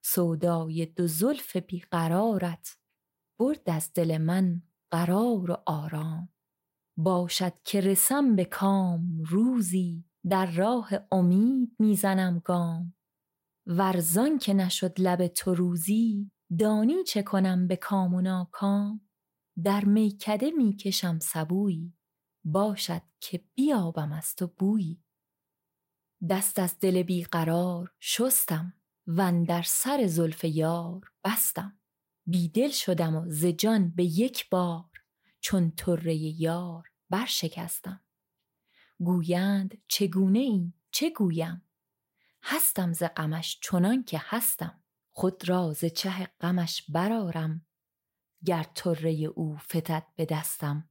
سودای دو زلف بی قرارت برد از دل من قرار و آرام باشد که رسم به کام روزی در راه امید میزنم گام ورزان که نشد لب تو روزی دانی چه کنم به کام و ناکام در میکده میکشم سبوی باشد که بیابم از تو بوی دست از دل بیقرار شستم و در سر زلف یار بستم بیدل شدم و زجان به یک بار چون طره یار برشکستم گویند چگونه ای چه گویم هستم ز غمش چنان که هستم خود را ز چه غمش برارم گر طره او فتد به دستم